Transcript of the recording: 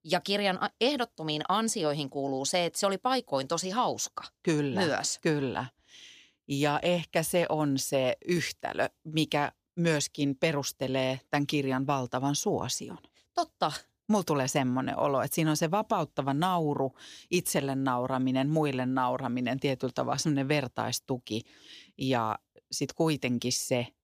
Ja kirjan ehdottomiin ansioihin kuuluu se, että se oli paikoin tosi hauska. Kyllä, myös. kyllä. Ja ehkä se on se yhtälö, mikä myöskin perustelee tämän kirjan valtavan suosion. Totta. Mulla tulee semmoinen olo, että siinä on se vapauttava nauru, itselle nauraminen, muille nauraminen, tietyllä tavalla semmoinen vertaistuki. Ja sitten kuitenkin se,